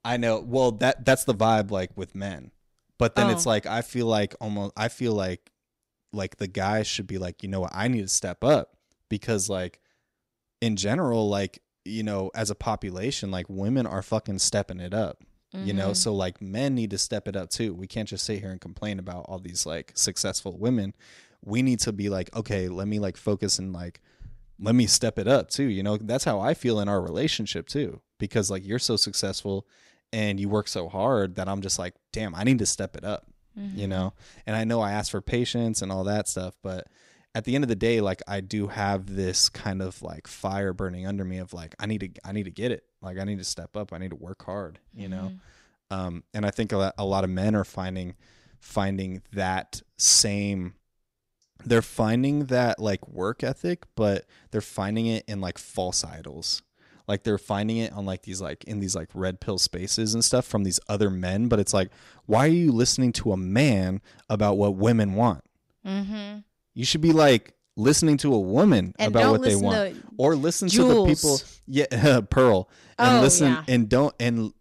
I know. Well that that's the vibe like with men. But then oh. it's like I feel like almost I feel like like the guys should be like, you know what? I need to step up because like in general, like, you know, as a population, like women are fucking stepping it up. Mm-hmm. You know, so like men need to step it up too. We can't just sit here and complain about all these like successful women. We need to be like, okay, let me like focus and like let me step it up too you know that's how i feel in our relationship too because like you're so successful and you work so hard that i'm just like damn i need to step it up mm-hmm. you know and i know i ask for patience and all that stuff but at the end of the day like i do have this kind of like fire burning under me of like i need to i need to get it like i need to step up i need to work hard you mm-hmm. know um and i think a lot of men are finding finding that same they're finding that like work ethic, but they're finding it in like false idols, like they're finding it on like these like in these like red pill spaces and stuff from these other men, but it's like, why are you listening to a man about what women want? Mm-hmm. You should be like listening to a woman and about what they want or listen Jules. to the people yeah pearl and oh, listen yeah. and don't and